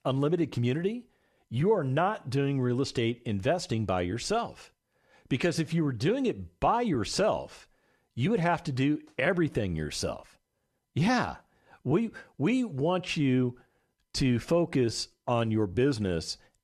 unlimited community, you are not doing real estate investing by yourself. Because if you were doing it by yourself, you would have to do everything yourself. Yeah. We we want you to focus on your business